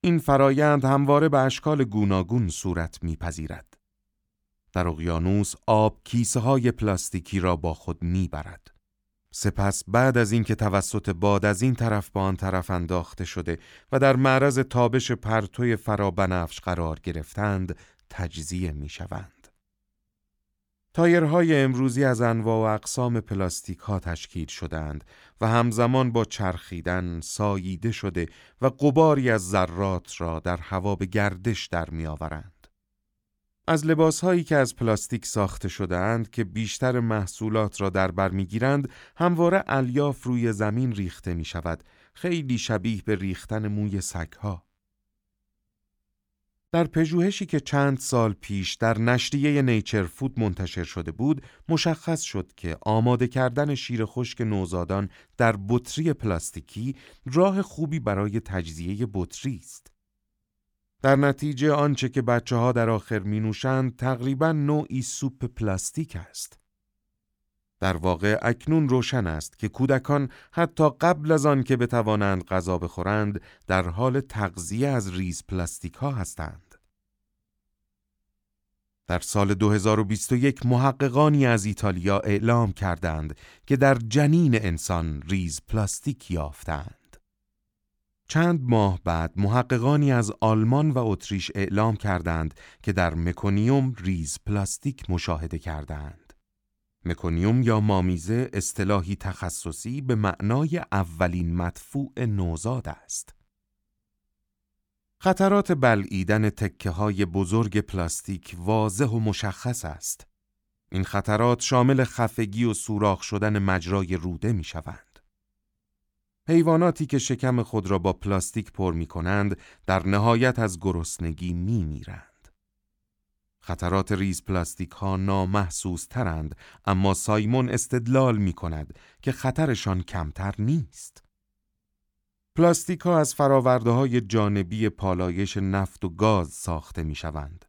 این فرایند همواره به اشکال گوناگون صورت می پذیرد. در اقیانوس آب کیسه های پلاستیکی را با خود می برد. سپس بعد از اینکه توسط باد از این طرف به آن طرف انداخته شده و در معرض تابش پرتوی فرابنفش قرار گرفتند تجزیه می شوند. تایرهای امروزی از انواع و اقسام پلاستیک ها تشکیل شدند و همزمان با چرخیدن ساییده شده و قباری از ذرات را در هوا به گردش در می آورند. از لباس هایی که از پلاستیک ساخته شده اند که بیشتر محصولات را در بر می گیرند همواره الیاف روی زمین ریخته می شود خیلی شبیه به ریختن موی سگ ها در پژوهشی که چند سال پیش در نشریه نیچر فود منتشر شده بود، مشخص شد که آماده کردن شیر خشک نوزادان در بطری پلاستیکی راه خوبی برای تجزیه بطری است. در نتیجه آنچه که بچه ها در آخر می نوشند تقریبا نوعی سوپ پلاستیک است. در واقع اکنون روشن است که کودکان حتی قبل از آن که بتوانند غذا بخورند در حال تغذیه از ریز پلاستیک ها هستند. در سال 2021 محققانی از ایتالیا اعلام کردند که در جنین انسان ریز پلاستیک یافتند. چند ماه بعد محققانی از آلمان و اتریش اعلام کردند که در مکونیوم ریز پلاستیک مشاهده کردند. مکونیوم یا مامیزه اصطلاحی تخصصی به معنای اولین مدفوع نوزاد است. خطرات بلعیدن تکه های بزرگ پلاستیک واضح و مشخص است. این خطرات شامل خفگی و سوراخ شدن مجرای روده می شوند. حیواناتی که شکم خود را با پلاستیک پر می کنند، در نهایت از گرسنگی می میرن. خطرات ریز پلاستیک ها نامحسوس ترند اما سایمون استدلال می کند که خطرشان کمتر نیست. پلاستیک ها از فراورده های جانبی پالایش نفت و گاز ساخته می شوند.